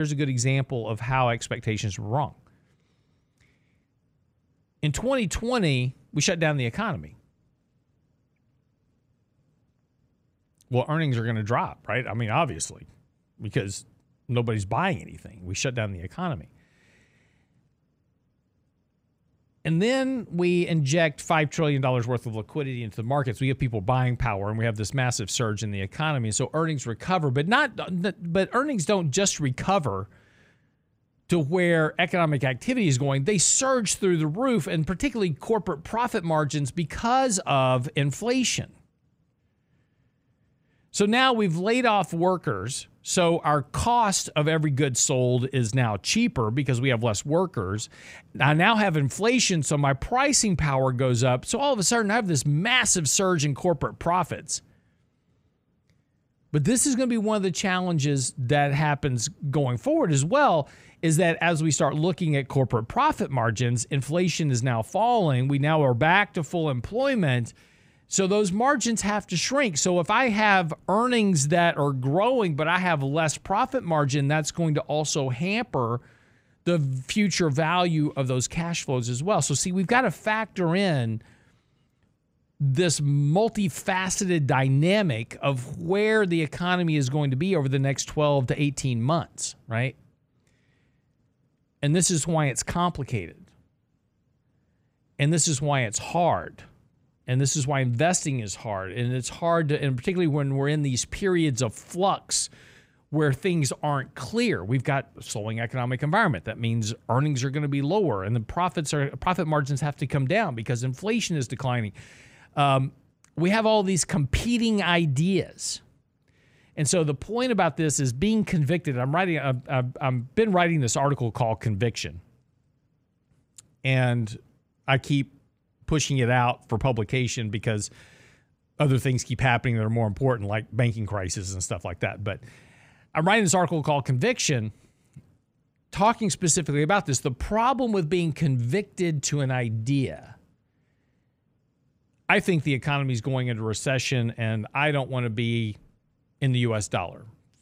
a good example of how expectations were wrong. In 2020, we shut down the economy. Well, earnings are going to drop, right? I mean, obviously, because nobody's buying anything. We shut down the economy. And then we inject five trillion dollars worth of liquidity into the markets. We have people buying power and we have this massive surge in the economy. So earnings recover, but not but earnings don't just recover to where economic activity is going. They surge through the roof and particularly corporate profit margins because of inflation. So now we've laid off workers. So our cost of every good sold is now cheaper because we have less workers. I now have inflation. So my pricing power goes up. So all of a sudden I have this massive surge in corporate profits. But this is going to be one of the challenges that happens going forward as well is that as we start looking at corporate profit margins, inflation is now falling. We now are back to full employment. So, those margins have to shrink. So, if I have earnings that are growing, but I have less profit margin, that's going to also hamper the future value of those cash flows as well. So, see, we've got to factor in this multifaceted dynamic of where the economy is going to be over the next 12 to 18 months, right? And this is why it's complicated, and this is why it's hard. And this is why investing is hard. And it's hard to, and particularly when we're in these periods of flux where things aren't clear. We've got a slowing economic environment. That means earnings are going to be lower and the profits are, profit margins have to come down because inflation is declining. Um, we have all these competing ideas. And so the point about this is being convicted. I'm writing, I've, I've, I've been writing this article called Conviction. And I keep, Pushing it out for publication because other things keep happening that are more important, like banking crises and stuff like that. But I'm writing this article called Conviction, talking specifically about this. The problem with being convicted to an idea, I think the economy is going into recession and I don't want to be in the US dollar